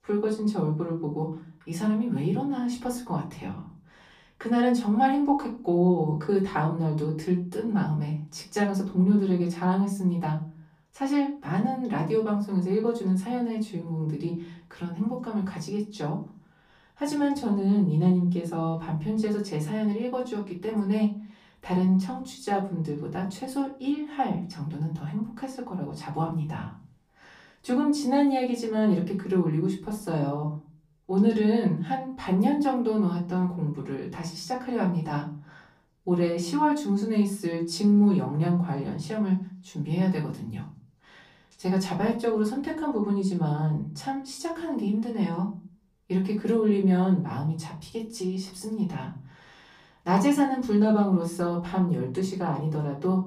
붉어진 제 얼굴을 보고 이 사람이 왜 이러나 싶었을 것 같아요. 그날은 정말 행복했고, 그 다음날도 들뜬 마음에 직장에서 동료들에게 자랑했습니다. 사실 많은 라디오 방송에서 읽어주는 사연의 주인공들이 그런 행복감을 가지겠죠. 하지만 저는 이나님께서 반편지에서 제 사연을 읽어주었기 때문에 다른 청취자분들보다 최소 1할 정도는 더 행복했을 거라고 자부합니다. 조금 지난 이야기지만 이렇게 글을 올리고 싶었어요. 오늘은 한반년 정도 놓았던 공부를 다시 시작하려 합니다. 올해 10월 중순에 있을 직무 역량 관련 시험을 준비해야 되거든요. 제가 자발적으로 선택한 부분이지만 참 시작하는 게 힘드네요. 이렇게 글을 올리면 마음이 잡히겠지 싶습니다. 낮에 사는 불나방으로서 밤 12시가 아니더라도